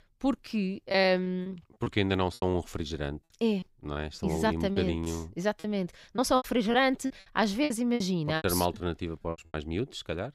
Porque... Um, porque ainda não são um refrigerante. É. Não é? Estão Exatamente. Ali um bocadinho... Exatamente. Não só o refrigerante, às vezes imagina. De a... ser uma alternativa para os mais miúdos, se calhar,